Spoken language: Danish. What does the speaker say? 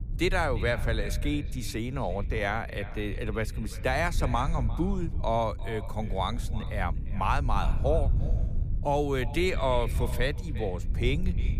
det, der jo i hvert fald er sket de senere år, det er, at øh, hvad skal man sige, der er så mange ombud, og øh, konkurrencen er meget, meget hård. Og øh, det at få fat i vores penge,